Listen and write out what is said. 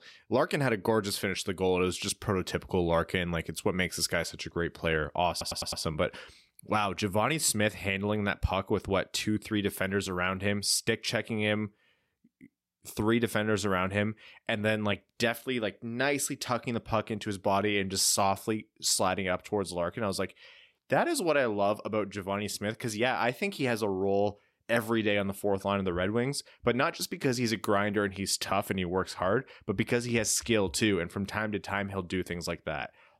Larkin had a gorgeous finish, to the goal. It was just prototypical Larkin. Like it's what makes this guy such a great player. Awesome. But wow, Giovanni Smith handling that puck with what two, three defenders around him, stick checking him, three defenders around him, and then like definitely like nicely tucking the puck into his body and just softly sliding up towards Larkin. I was like, that is what I love about Giovanni Smith, because yeah, I think he has a role. Every day on the fourth line of the Red Wings, but not just because he's a grinder and he's tough and he works hard, but because he has skill too. And from time to time, he'll do things like that.